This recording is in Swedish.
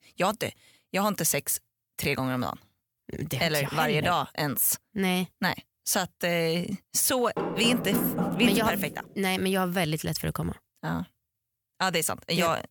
jag, har, inte, jag har inte sex tre gånger om dagen. Det Eller varje heller. dag ens. Nej Nej. Så att så, vi är inte, vi är inte perfekta. Har, nej men jag har väldigt lätt för att komma. Ja, ja det är sant. Jag är